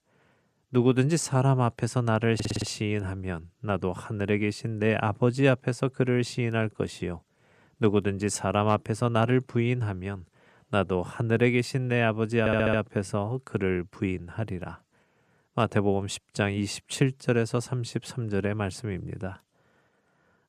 사람 앞에서 나를 시인하면 나도 하늘에 계신 내 아버지 앞에서 그를 시인할 것이요.누구든지 사람 앞에서 나를 부인하면 나도 하늘에 계신 내 아버지 앞에서 그를 부인하리라.마태복음 10장 27절에서 33절의 말씀입니다.